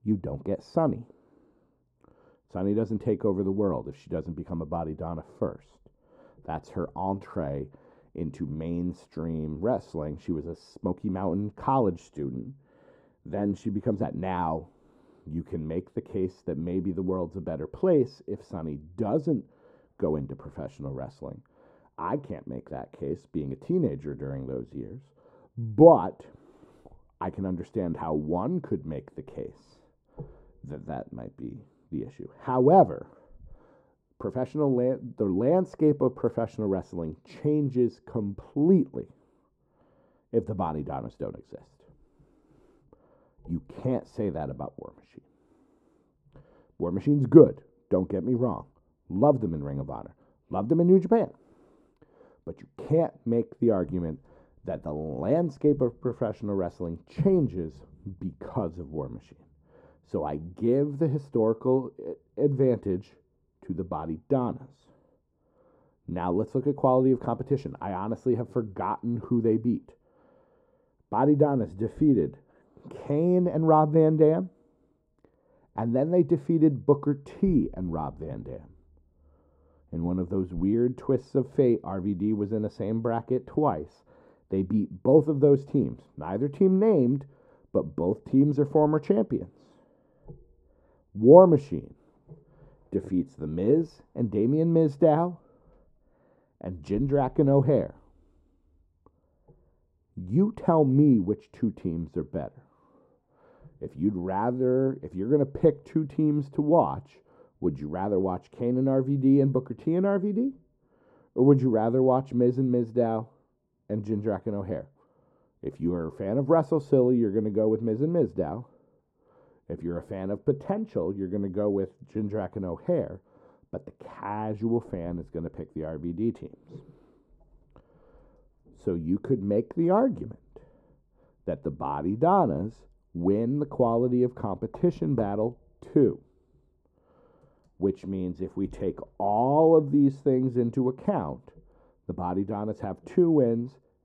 you don't get Sonny. Sonny doesn't take over the world if she doesn't become a Body Donna first. That's her entree into mainstream wrestling. She was a Smoky Mountain college student, then she becomes that. Now, you can make the case that maybe the world's a better place if Sonny doesn't go into professional wrestling. I can't make that case being a teenager during those years, but I can understand how one could make the case that that might be the issue. However, professional la- the landscape of professional wrestling changes completely if the body Donnas don't exist. You can't say that about War Machine. War Machine's good. Don't get me wrong. Love them in Ring of Honor. Love them in New Japan. But you can't make the argument that the landscape of professional wrestling changes because of War Machine. So I give the historical advantage to the Body Donnas. Now let's look at quality of competition. I honestly have forgotten who they beat. Body Donnas defeated Kane and Rob Van Dam, and then they defeated Booker T and Rob Van Dam. In one of those weird twists of fate, RVD was in the same bracket twice. They beat both of those teams. Neither team named, but both teams are former champions. War Machine defeats The Miz and Damian Mizdow and Jindrak and O'Hare. You tell me which two teams are better. If you'd rather, if you're going to pick two teams to watch, would you rather watch Kane and RVD and Booker T and RVD or would you rather watch Miz and Mizdow and Jindrak and O'Hare? If you are a fan of WrestleSilly, you're going to go with Miz and Mizdow. If you're a fan of potential, you're going to go with Jindrak and O'Hare, but the casual fan is going to pick the RVD teams. So you could make the argument that the body donnas win the quality of competition battle too. Which means if we take all of these things into account, the body donuts have two wins,